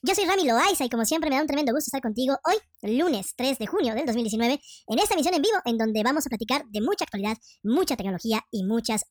Yo soy Rami Loaysa y como siempre, me da un tremendo gusto estar contigo hoy, lunes 3 de junio del 2019. En esta emisión en vivo, en donde vamos a platicar de mucha actualidad, mucha tecnología y muchas